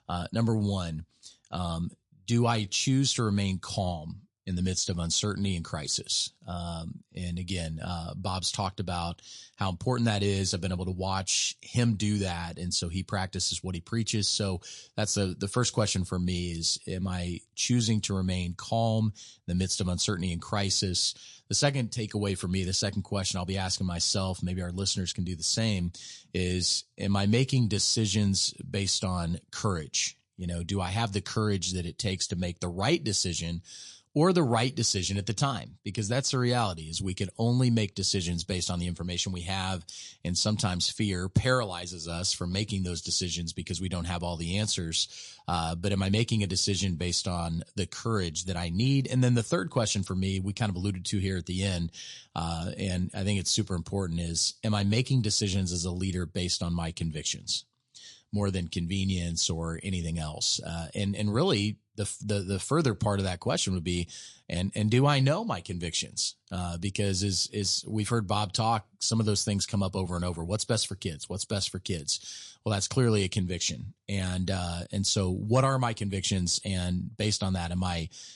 Uh, number one, um, do I choose to remain calm? in the midst of uncertainty and crisis um, and again uh, bob's talked about how important that is i've been able to watch him do that and so he practices what he preaches so that's the, the first question for me is am i choosing to remain calm in the midst of uncertainty and crisis the second takeaway for me the second question i'll be asking myself maybe our listeners can do the same is am i making decisions based on courage you know do i have the courage that it takes to make the right decision or the right decision at the time, because that's the reality. Is we can only make decisions based on the information we have, and sometimes fear paralyzes us from making those decisions because we don't have all the answers. Uh, but am I making a decision based on the courage that I need? And then the third question for me, we kind of alluded to here at the end, uh, and I think it's super important: is am I making decisions as a leader based on my convictions? more than convenience or anything else. Uh, and and really the f- the the further part of that question would be, and and do I know my convictions? Uh, because as is we've heard Bob talk, some of those things come up over and over. What's best for kids? What's best for kids? Well that's clearly a conviction. And uh, and so what are my convictions? And based on that, am I